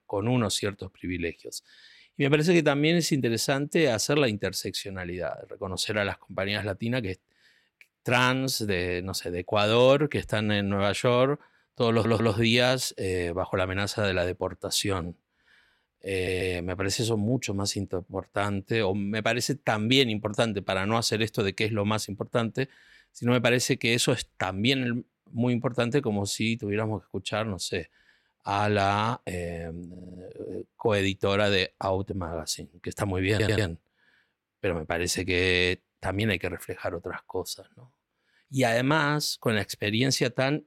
con unos ciertos privilegios. Y me parece que también es interesante hacer la interseccionalidad, reconocer a las compañías latinas que trans, de, no sé, de Ecuador, que están en Nueva York todos los días eh, bajo la amenaza de la deportación. Eh, me parece eso mucho más importante, o me parece también importante para no hacer esto de qué es lo más importante, sino me parece que eso es también muy importante como si tuviéramos que escuchar, no sé, a la eh, coeditora de Out Magazine, que está muy bien, pero me parece que también hay que reflejar otras cosas. ¿no? Y además, con la experiencia tan